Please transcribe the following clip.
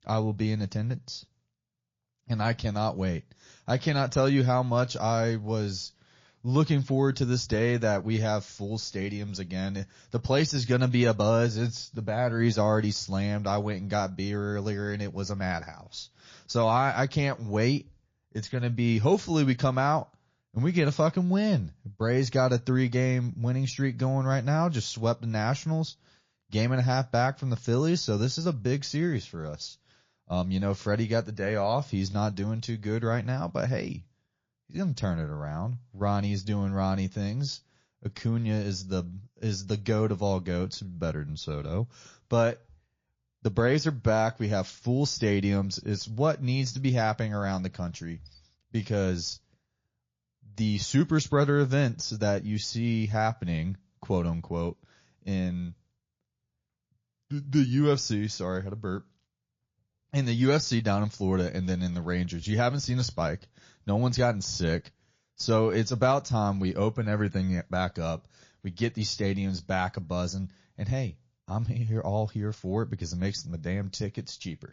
I will be in attendance, and I cannot wait. I cannot tell you how much I was. Looking forward to this day that we have full stadiums again. The place is gonna be a buzz. It's the battery's already slammed. I went and got beer earlier and it was a madhouse. So I, I can't wait. It's gonna be hopefully we come out and we get a fucking win. Bray's got a three game winning streak going right now, just swept the nationals. Game and a half back from the Phillies. So this is a big series for us. Um, you know, Freddie got the day off. He's not doing too good right now, but hey you don't turn it around. Ronnie's doing Ronnie things. Acuña is the is the goat of all goats, better than Soto. But the Braves are back. We have full stadiums. It's what needs to be happening around the country because the super spreader events that you see happening, quote unquote, in the UFC, sorry, I had a burp in the ufc down in florida and then in the rangers you haven't seen a spike no one's gotten sick so it's about time we open everything back up we get these stadiums back a buzzing and hey i'm here, all here for it because it makes my damn tickets cheaper